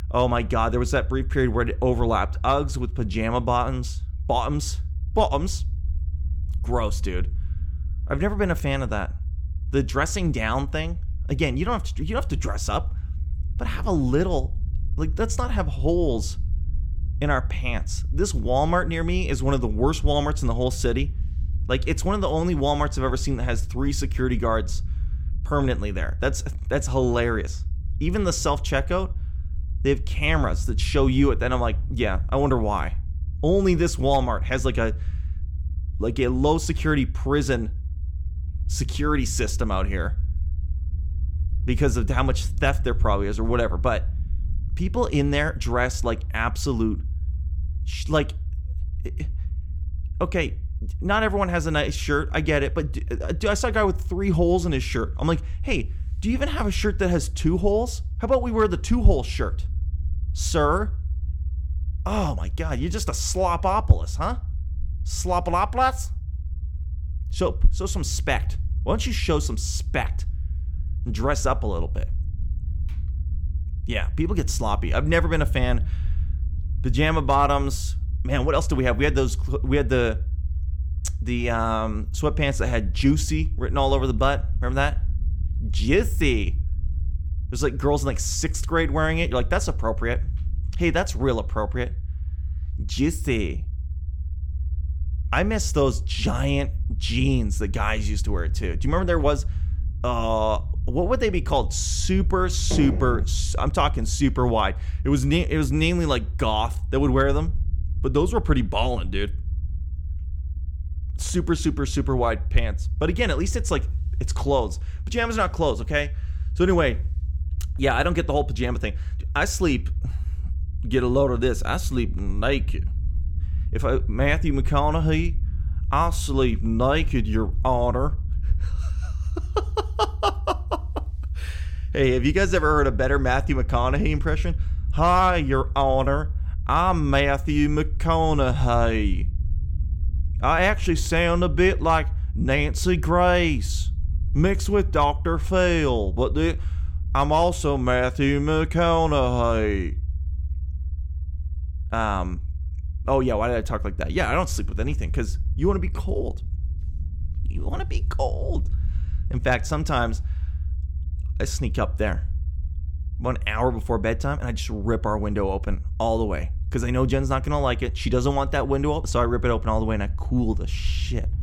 Oh my god, there was that brief period where it overlapped Uggs with pajama bottoms, bottoms, bottoms. Gross, dude. I've never been a fan of that. The dressing down thing, again, you don't have to you don't have to dress up, but have a little. Like, let's not have holes in our pants. This Walmart near me is one of the worst Walmarts in the whole city. Like, it's one of the only Walmarts I've ever seen that has three security guards permanently there. That's that's hilarious. Even the self-checkout, they have cameras that show you it. Then I'm like, yeah, I wonder why. Only this Walmart has like a like a low security prison security system out here because of how much theft there probably is or whatever but people in there dress like absolute sh- like okay not everyone has a nice shirt i get it but i saw a guy with three holes in his shirt i'm like hey do you even have a shirt that has two holes how about we wear the two-hole shirt sir oh my god you're just a slopopolis huh slopopolis so so some spect why don't you show some spect and dress up a little bit yeah people get sloppy i've never been a fan pajama bottoms man what else do we have we had those we had the the um sweatpants that had juicy written all over the butt remember that juicy there's like girls in like sixth grade wearing it you're like that's appropriate hey that's real appropriate juicy I miss those giant jeans that guys used to wear it too. Do you remember there was uh what would they be called? Super, super su- I'm talking super wide. It was ne- it was namely like goth that would wear them. But those were pretty ballin', dude. Super, super, super wide pants. But again, at least it's like it's clothes. Pajamas you know, are not clothes, okay? So anyway, yeah, I don't get the whole pajama thing. I sleep get a load of this. I sleep naked. If I Matthew McConaughey, I'll sleep naked, your honor. hey, have you guys ever heard a better Matthew McConaughey impression? Hi, your honor. I'm Matthew McConaughey. I actually sound a bit like Nancy Grace. Mixed with Dr. Phil, but the, I'm also Matthew McConaughey. Um Oh yeah, why did I talk like that? Yeah, I don't sleep with anything cuz you want to be cold. You want to be cold. In fact, sometimes I sneak up there one hour before bedtime and I just rip our window open all the way cuz I know Jen's not going to like it. She doesn't want that window open, so I rip it open all the way and I cool the shit